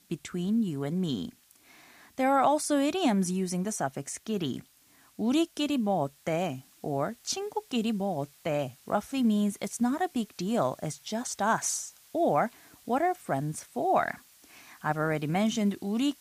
between you and me there are also idioms using the suffix giri. uri kiri or 친구끼리 뭐 어때? roughly means it's not a big deal, it's just us. Or what are friends for? I've already mentioned